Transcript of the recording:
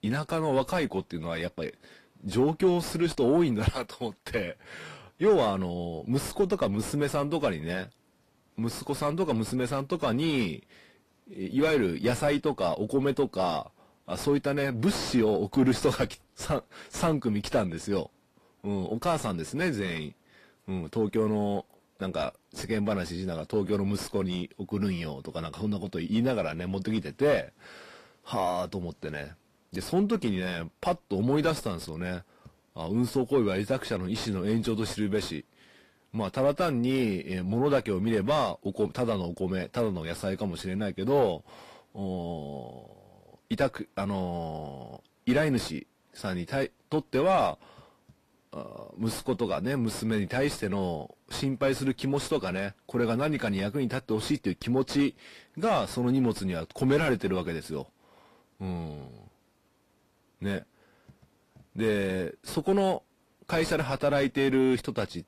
田舎の若い子っていうのは、やっぱり、上京する人多いんだなと思って、要は、あの、息子とか娘さんとかにね、息子さんとか娘さんとかに、いわゆる野菜とかお米とか、あそういったね、物資を送る人が3組来たんですよ。うん、お母さんですね、全員。うん、東京のなんか世間話しながら東京の息子に送るんよとかなんかそんなこと言いながらね持ってきててはあと思ってねでその時にねパッと思い出したんですよねあ運送行為は委託者の意思の延長と知るべし、まあ、ただ単に物だけを見ればおただのお米ただの野菜かもしれないけどお委託、あのー、依頼主さんにとっては。息子とかね娘に対しての心配する気持ちとかねこれが何かに役に立ってほしいっていう気持ちがその荷物には込められてるわけですよ。うんね、でそこの会社で働いている人たち